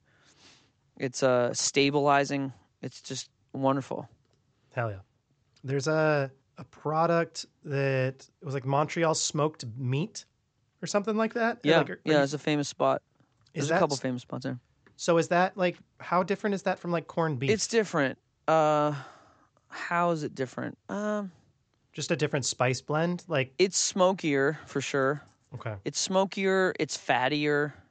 it's uh, stabilizing. It's just wonderful. Hell yeah. There's a, a product that it was like Montreal smoked meat. Or something like that? Yeah. Like, are, are yeah, you... it's a famous spot. Is There's that... a couple of famous spots there. So is that like how different is that from like corned beef? It's different. Uh how is it different? Um just a different spice blend? Like it's smokier for sure. Okay. It's smokier, it's fattier.